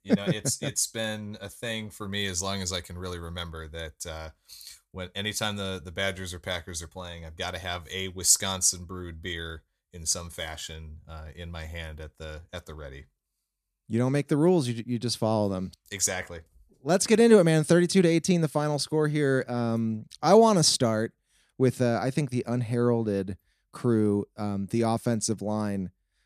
you know it's it's been a thing for me as long as i can really remember that uh, when anytime the, the badgers or packers are playing i've got to have a wisconsin brewed beer in some fashion uh, in my hand at the at the ready. You don't make the rules you, you just follow them. Exactly let's get into it, man. 32 to 18, the final score here. Um, I want to start with, uh, I think the unheralded crew, um, the offensive line.